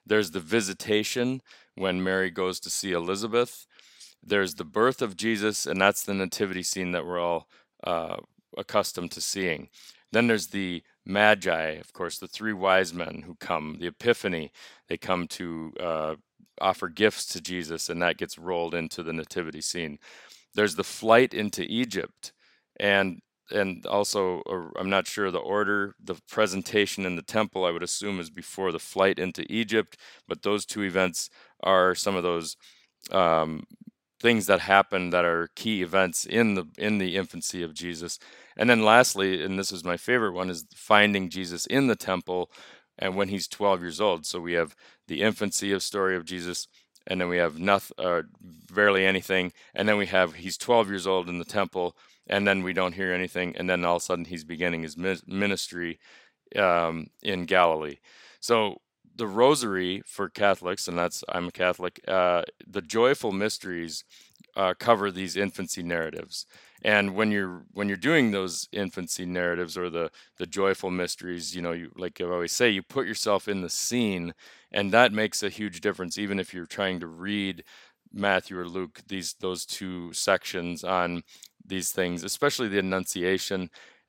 There's the Visitation when Mary goes to see Elizabeth, there's the birth of Jesus, and that's the Nativity scene that we're all uh, accustomed to seeing. Then there's the Magi, of course, the three wise men who come. The Epiphany, they come to uh, offer gifts to Jesus, and that gets rolled into the Nativity scene. There's the flight into Egypt, and and also uh, I'm not sure the order, the presentation in the temple. I would assume is before the flight into Egypt, but those two events are some of those. Um, things that happen that are key events in the in the infancy of jesus and then lastly and this is my favorite one is finding jesus in the temple and when he's 12 years old so we have the infancy of story of jesus and then we have nothing uh, or barely anything and then we have he's 12 years old in the temple and then we don't hear anything and then all of a sudden he's beginning his ministry um, in galilee so The Rosary for Catholics, and that's I'm a Catholic. uh, The Joyful Mysteries uh, cover these infancy narratives, and when you're when you're doing those infancy narratives or the the Joyful Mysteries, you know, like I always say, you put yourself in the scene, and that makes a huge difference. Even if you're trying to read Matthew or Luke, these those two sections on these things, especially the Annunciation.